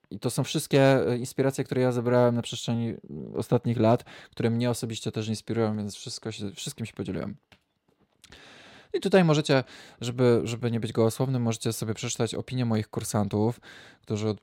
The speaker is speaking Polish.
I to są wszystkie inspiracje, które ja zebrałem na przestrzeni ostatnich lat, które mnie osobiście też inspirują, więc wszystko się, wszystkim się podzieliłem. I tutaj możecie, żeby, żeby nie być gołosłownym, możecie sobie przeczytać opinie moich kursantów, którzy